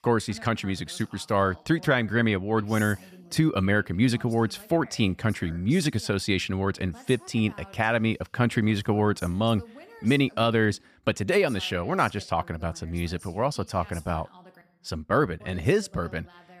course, he's country music superstar, three time Grammy Award winner, two American Music Awards, 14 Country Music Association Awards, and 15 Academy of Country Music Awards, among many others. But today on the show, we're not just talking about some music, but we're also talking about some bourbon and his bourbon,